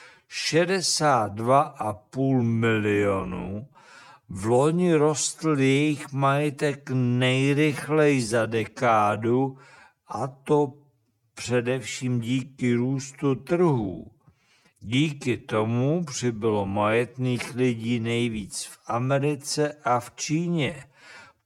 62,5 milionů. V loni rostl jejich majetek nejrychleji za dekádu, a to především díky růstu trhů. Díky tomu přibylo majetných lidí nejvíc v Americe a v Číně.